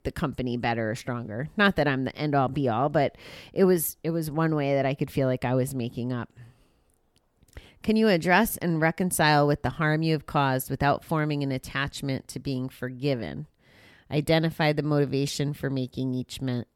the company better or stronger. Not that I'm the end all be all, but it was it was one way that I could feel like I was making up. Can you address and reconcile with the harm you have caused without forming an attachment to being forgiven? Identify the motivation for making each